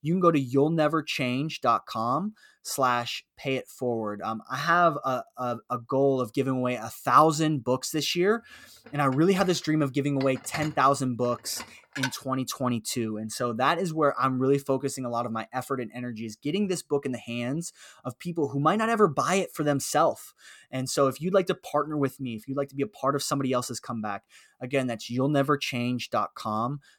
you can go to you'llneverchange.com Slash pay it forward. Um, I have a, a, a goal of giving away a thousand books this year. And I really have this dream of giving away 10,000 books in 2022. And so that is where I'm really focusing a lot of my effort and energy is getting this book in the hands of people who might not ever buy it for themselves. And so if you'd like to partner with me, if you'd like to be a part of somebody else's comeback, again, that's you'll never